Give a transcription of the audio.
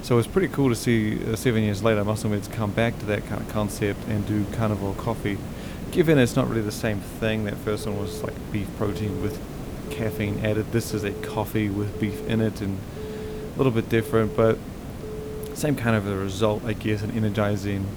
So it it's pretty cool to see uh, seven years later, Muscle Meds come back to that kind of concept and do Carnivore Coffee. Given it's not really the same thing. That first one was like beef protein with caffeine added. This is a coffee with beef in it and a little bit different, but same kind of a result, I guess, an energizing